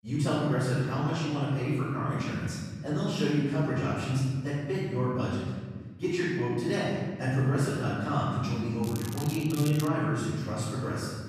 You tell Progressive how much you want to pay for car insurance, and they'll show you coverage options that fit your budget. Get your quote today at progressive.com to join the over 28 million drivers who trust Progressive.